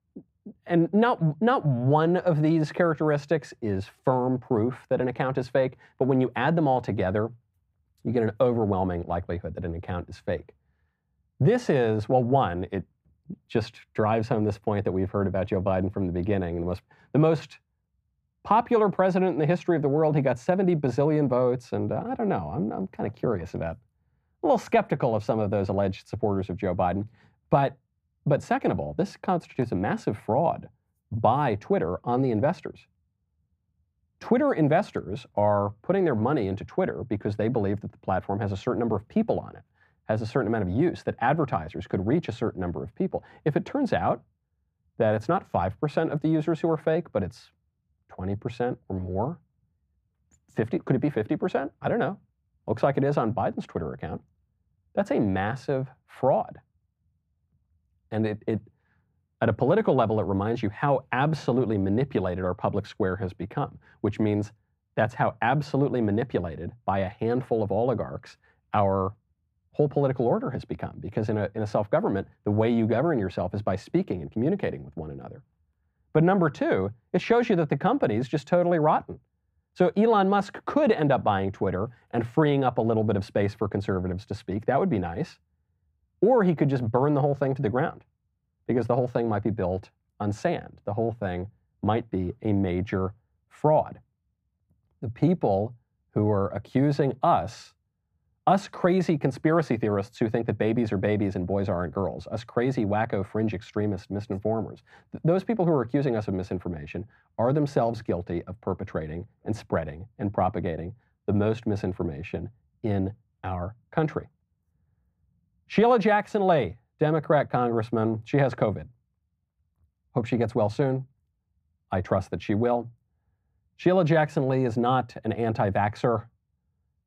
and not, not one of these characteristics is firm proof that an account is fake but when you add them all together you get an overwhelming likelihood that an account is fake this is well one it just drives home this point that we've heard about joe biden from the beginning the most, the most popular president in the history of the world. He got 70 bazillion votes. And uh, I don't know, I'm, I'm kind of curious about, a little skeptical of some of those alleged supporters of Joe Biden. But, but second of all, this constitutes a massive fraud by Twitter on the investors. Twitter investors are putting their money into Twitter because they believe that the platform has a certain number of people on it, has a certain amount of use that advertisers could reach a certain number of people. If it turns out that it's not 5% of the users who are fake, but it's 20% or more 50 could it be 50% i don't know looks like it is on biden's twitter account that's a massive fraud and it, it, at a political level it reminds you how absolutely manipulated our public square has become which means that's how absolutely manipulated by a handful of oligarchs our whole political order has become because in a, in a self-government the way you govern yourself is by speaking and communicating with one another but number two, it shows you that the company is just totally rotten. So Elon Musk could end up buying Twitter and freeing up a little bit of space for conservatives to speak. That would be nice. Or he could just burn the whole thing to the ground because the whole thing might be built on sand. The whole thing might be a major fraud. The people who are accusing us. Us crazy conspiracy theorists who think that babies are babies and boys aren't girls, us crazy wacko, fringe extremist misinformers, Th- those people who are accusing us of misinformation are themselves guilty of perpetrating and spreading and propagating the most misinformation in our country. Sheila Jackson Lee, Democrat congressman, she has COVID. Hope she gets well soon. I trust that she will. Sheila Jackson Lee is not an anti-vaxxer